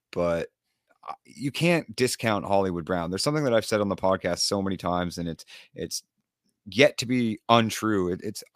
But you can't discount Hollywood Brown. There's something that I've said on the podcast so many times, and it's, it's, Yet to be untrue, it, it's